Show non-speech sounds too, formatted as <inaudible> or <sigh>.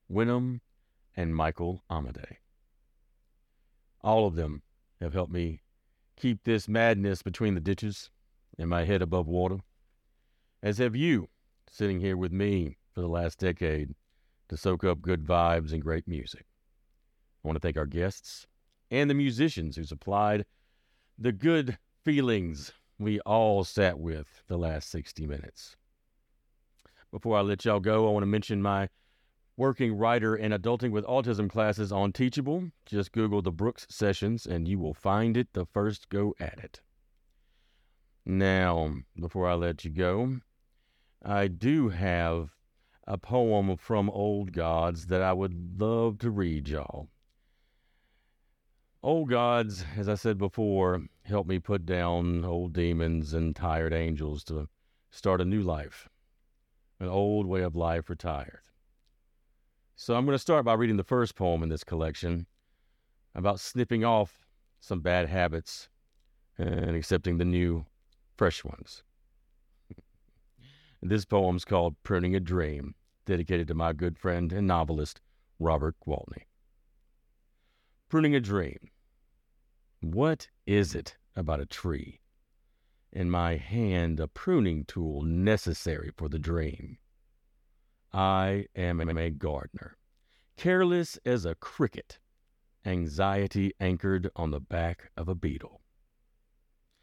Winnem, and Michael Amade. All of them have helped me keep this madness between the ditches and my head above water, as have you sitting here with me for the last decade. Soak up good vibes and great music. I want to thank our guests and the musicians who supplied the good feelings we all sat with the last 60 minutes. Before I let y'all go, I want to mention my working writer and adulting with autism classes on Teachable. Just Google the Brooks sessions and you will find it the first go at it. Now, before I let you go, I do have a poem from old gods that i would love to read y'all old gods as i said before help me put down old demons and tired angels to start a new life an old way of life retired so i'm going to start by reading the first poem in this collection about snipping off some bad habits and accepting the new fresh ones <laughs> this poem's called pruning a dream Dedicated to my good friend and novelist Robert Gwaltney. Pruning a dream. What is it about a tree? In my hand, a pruning tool necessary for the dream. I am a gardener, careless as a cricket, anxiety anchored on the back of a beetle.